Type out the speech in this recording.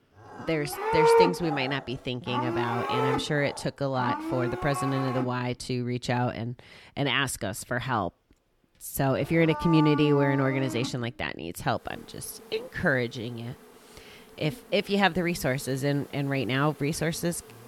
there's things we might not be thinking about, and I'm sure it took a lot for the president of the Y to reach out and and ask us for help. So if you're in a community where an organization like that needs help, I'm just encouraging it if if you have the resources and and right now resources